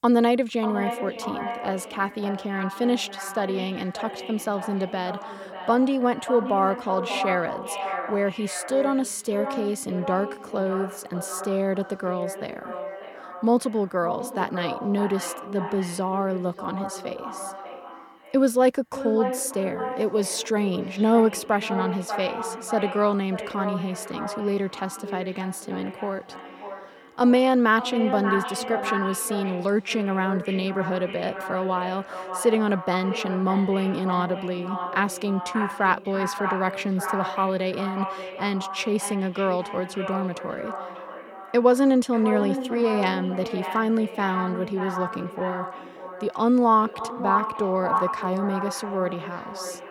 On the night of January 14th, as Kathy and Karen finished studying and tucked themselves into bed, Bundy went to a bar called Sherrod's, where he stood on a staircase in dark clothes and stared at the girls there. Multiple girls that night noticed the bizarre look on his face. It was like a cold stare. It was strange. No expression on his face, said a girl named Connie Hastings, who later testified against him in court. A man matching Bundy's description was seen lurching around the neighborhood a bit for a while, sitting on a bench and mumbling inaudibly, asking two frat boys for directions to the Holiday Inn and chasing a girl towards her dormitory. It wasn't until nearly 3 a.m. that he finally found what he was looking for. The unlocked back door of the Chi Omega sorority house,